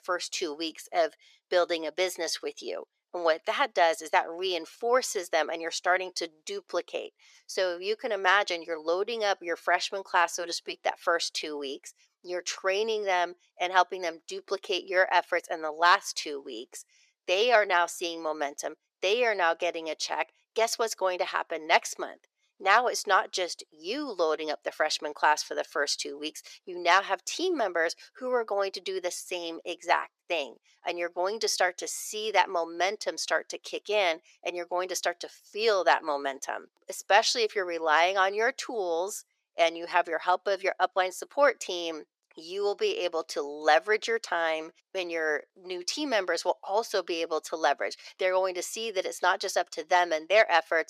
first two weeks of building a business with you. And what that does is that reinforces them and you're starting to duplicate. So if you can imagine you're loading up your freshman class, so to speak, that first two weeks. You're training them and helping them duplicate your efforts in the last two weeks. They are now seeing momentum. They are now getting a check. Guess what's going to happen next month? Now, it's not just you loading up the freshman class for the first two weeks. You now have team members who are going to do the same exact thing. And you're going to start to see that momentum start to kick in and you're going to start to feel that momentum, especially if you're relying on your tools and you have your help of your upline support team. You will be able to leverage your time and your new team members will also be able to leverage. They're going to see that it's not just up to them and their